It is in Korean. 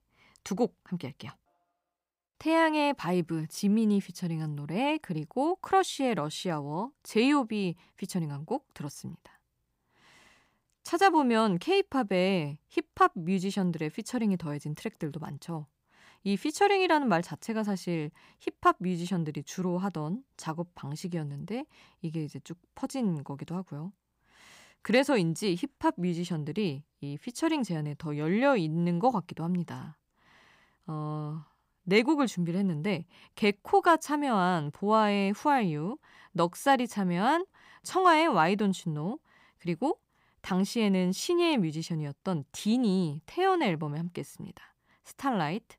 두곡 함께 할게요. 태양의 바이브 지민이 피처링한 노래 그리고 크러쉬의 러시아워 제이홉이 피처링한 곡 들었습니다. 찾아보면 K팝에 힙합 뮤지션들의 피처링이 더해진 트랙들도 많죠. 이 피처링이라는 말 자체가 사실 힙합 뮤지션들이 주로 하던 작업 방식이었는데 이게 이제 쭉 퍼진 거기도 하고요. 그래서인지 힙합 뮤지션들이 이 피처링 제안에 더 열려 있는 것 같기도 합니다. 어, 네 곡을 준비를 했는데 개코가 참여한 보아의 후아유 넉살이 참여한 청아의 와이돈 신노, you know, 그리고 당시에는 신예 뮤지션이었던 딘이 태연의 앨범에 함께했습니다. 스타라이트.